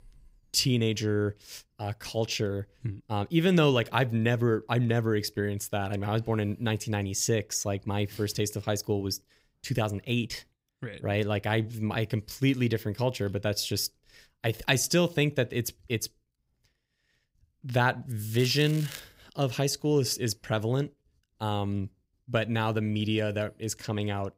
teenager uh, culture hmm. um, even though like I've never I've never experienced that I mean I was born in 1996 like my first taste of high school was 2008 right. right like i my completely different culture but that's just I I still think that it's it's that vision of high school is is prevalent um but now the media that is coming out